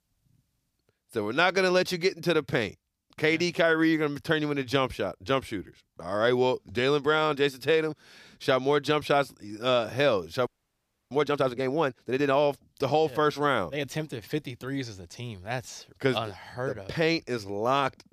So we're not going to let you get into the paint. KD Kyrie you are gonna turn you into jump shot, jump shooters. All right, well, Jalen Brown, Jason Tatum shot more jump shots, uh, hell, shot more jump shots in game one than they did in all the whole yeah. first round. They attempted 53s as a team. That's unheard the, the of. Paint is locked